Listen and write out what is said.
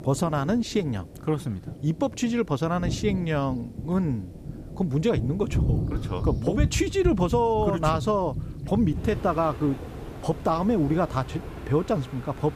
벗어나는 시행령. 그렇습니다. 입법 취지를 벗어나는 시행령은 그건 문제가 있는 거죠. 그렇죠. 그러니까 뭐, 법의 취지를 벗어나서 그렇죠. 법 밑에다가 그법 다음에 우리가 다 지, 배웠지 않습니까? 법